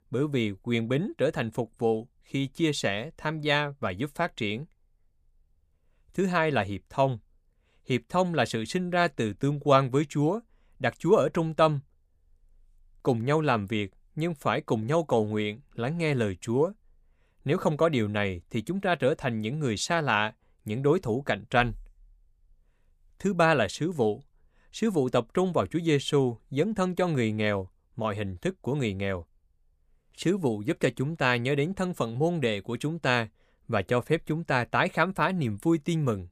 bởi vì quyền bính trở thành phục vụ khi chia sẻ, tham gia và giúp phát triển. Thứ hai là hiệp thông. Hiệp thông là sự sinh ra từ tương quan với Chúa, đặt Chúa ở trung tâm. Cùng nhau làm việc, nhưng phải cùng nhau cầu nguyện, lắng nghe lời Chúa. Nếu không có điều này, thì chúng ta trở thành những người xa lạ, những đối thủ cạnh tranh. Thứ ba là sứ vụ. Sứ vụ tập trung vào Chúa Giêsu, dấn thân cho người nghèo, mọi hình thức của người nghèo, sứ vụ giúp cho chúng ta nhớ đến thân phận môn đệ của chúng ta và cho phép chúng ta tái khám phá niềm vui tin mừng.